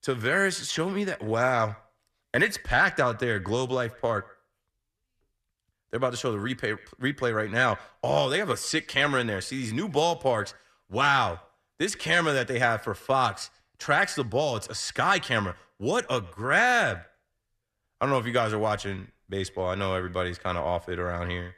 Tavares, show me that. Wow. And it's packed out there. Globe Life Park. They're about to show the replay, replay right now. Oh, they have a sick camera in there. See these new ballparks. Wow. This camera that they have for Fox. Tracks the ball. It's a sky camera. What a grab! I don't know if you guys are watching baseball. I know everybody's kind of off it around here.